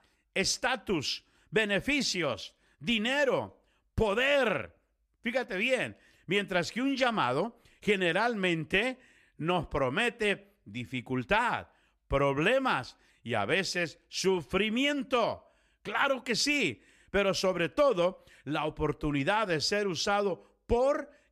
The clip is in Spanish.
estatus, beneficios, dinero, poder. Fíjate bien, mientras que un llamado generalmente nos promete dificultad, problemas y a veces sufrimiento. Claro que sí, pero sobre todo la oportunidad de ser usado por